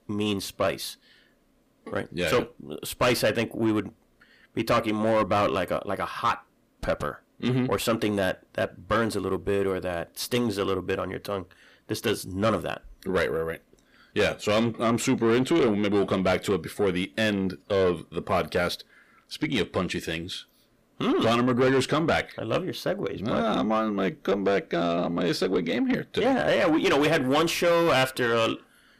mean spice right yeah so yeah. spice i think we would be talking more about like a like a hot pepper mm-hmm. or something that that burns a little bit or that stings a little bit on your tongue this does none of that right right right yeah so i'm i'm super into it and maybe we'll come back to it before the end of the podcast speaking of punchy things Mm. Conor McGregor's comeback. I love your segways. Yeah, I'm on my comeback, uh, my segue game here today. Yeah, yeah. We, you know, we had one show after a